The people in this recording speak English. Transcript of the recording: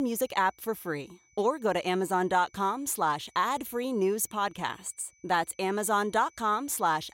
Music app for free or go to amazon.com slash ad free news podcasts. That's amazon.com slash